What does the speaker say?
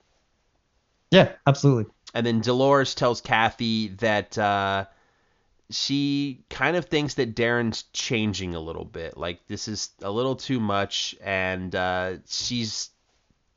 Yeah, absolutely. And then Dolores tells Kathy that uh, she kind of thinks that Darren's changing a little bit. Like, this is a little too much. And uh, she's,